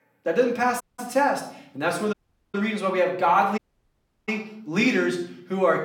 That didn't pass the test. And that's one of the reasons why we have godly leaders who are